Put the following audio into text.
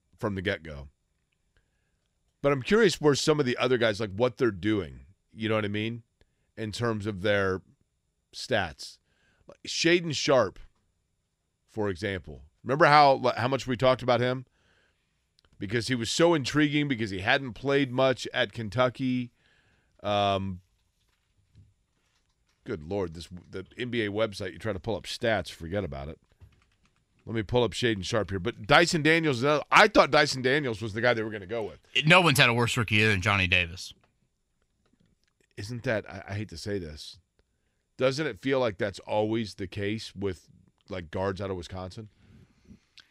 from the get go. But I'm curious where some of the other guys, like what they're doing. You know what I mean, in terms of their stats, Shaden Sharp. For example, remember how how much we talked about him because he was so intriguing because he hadn't played much at Kentucky. Um, good lord, this the NBA website. You try to pull up stats, forget about it. Let me pull up Shaden Sharp here. But Dyson Daniels, I thought Dyson Daniels was the guy they were going to go with. No one's had a worse rookie than Johnny Davis. Isn't that? I, I hate to say this. Doesn't it feel like that's always the case with? like guards out of Wisconsin.